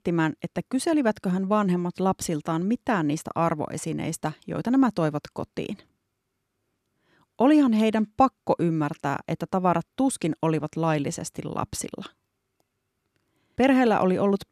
että kyselivätköhän vanhemmat lapsiltaan mitään niistä arvoesineistä, joita nämä toivat kotiin. Olihan heidän pakko ymmärtää, että tavarat tuskin olivat laillisesti lapsilla. Perheellä oli ollut